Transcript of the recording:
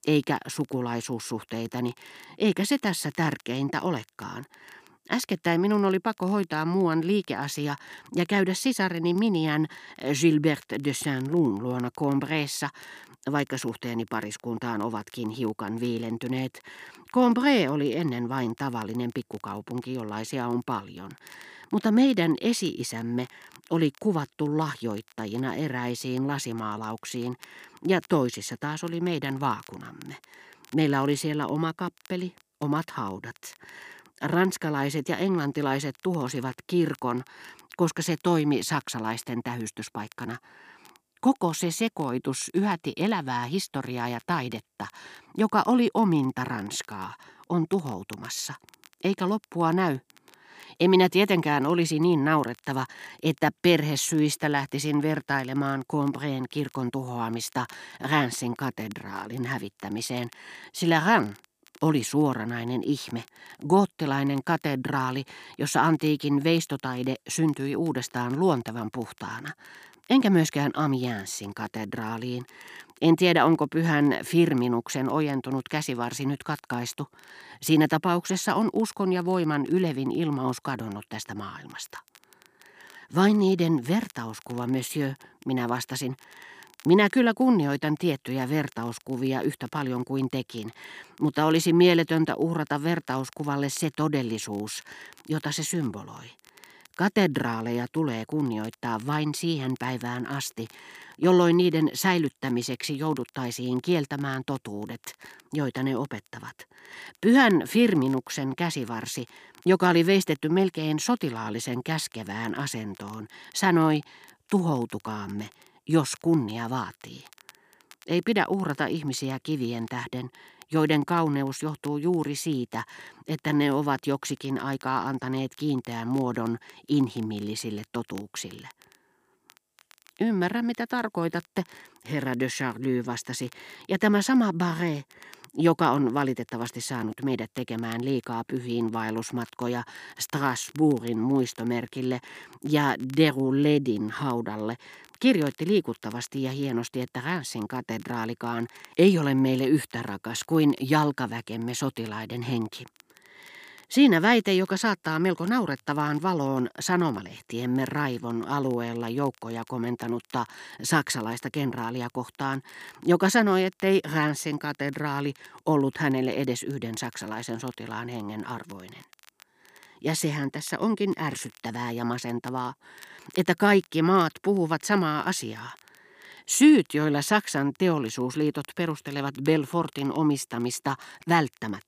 eikä sukulaisuussuhteitani, eikä se tässä tärkeintä olekaan. Äskettäin minun oli pakko hoitaa muuan liikeasia ja käydä sisareni Minian Gilbert de saint luona Combré-ssa, vaikka suhteeni pariskuntaan ovatkin hiukan viilentyneet. Combre oli ennen vain tavallinen pikkukaupunki, jollaisia on paljon. Mutta meidän esi-isämme, oli kuvattu lahjoittajina eräisiin lasimaalauksiin ja toisissa taas oli meidän vaakunamme. Meillä oli siellä oma kappeli, omat haudat. Ranskalaiset ja englantilaiset tuhosivat kirkon, koska se toimi saksalaisten tähystyspaikkana. Koko se sekoitus yhäti elävää historiaa ja taidetta, joka oli ominta Ranskaa, on tuhoutumassa, eikä loppua näy. En minä tietenkään olisi niin naurettava, että perhessyistä lähtisin vertailemaan Combreen kirkon tuhoamista Ranssin katedraalin hävittämiseen, sillä hän oli suoranainen ihme, gottilainen katedraali, jossa antiikin veistotaide syntyi uudestaan luontavan puhtaana. Enkä myöskään Amienssin katedraaliin, en tiedä onko pyhän Firminuksen ojentunut käsivarsi nyt katkaistu. Siinä tapauksessa on uskon ja voiman ylevin ilmaus kadonnut tästä maailmasta. Vain niiden vertauskuva, monsieur, minä vastasin. Minä kyllä kunnioitan tiettyjä vertauskuvia yhtä paljon kuin tekin, mutta olisi mieletöntä uhrata vertauskuvalle se todellisuus, jota se symboloi. Katedraaleja tulee kunnioittaa vain siihen päivään asti, jolloin niiden säilyttämiseksi jouduttaisiin kieltämään totuudet, joita ne opettavat. Pyhän Firminuksen käsivarsi, joka oli veistetty melkein sotilaallisen käskevään asentoon, sanoi: Tuhoutukaamme, jos kunnia vaatii. Ei pidä uhrata ihmisiä kivien tähden, joiden kauneus johtuu juuri siitä, että ne ovat joksikin aikaa antaneet kiinteän muodon inhimillisille totuuksille. Ymmärrä, mitä tarkoitatte, herra de Charlie vastasi, ja tämä sama Barré, joka on valitettavasti saanut meidät tekemään liikaa pyhiin vaellusmatkoja Strasbourgin muistomerkille ja Deruledin haudalle, kirjoitti liikuttavasti ja hienosti, että Ranssin katedraalikaan ei ole meille yhtä rakas kuin jalkaväkemme sotilaiden henki. Siinä väite, joka saattaa melko naurettavaan valoon sanomalehtiemme raivon alueella joukkoja komentanutta saksalaista kenraalia kohtaan, joka sanoi, ettei Ranssin katedraali ollut hänelle edes yhden saksalaisen sotilaan hengen arvoinen. Ja sehän tässä onkin ärsyttävää ja masentavaa, että kaikki maat puhuvat samaa asiaa. Syyt, joilla Saksan teollisuusliitot perustelevat Belfortin omistamista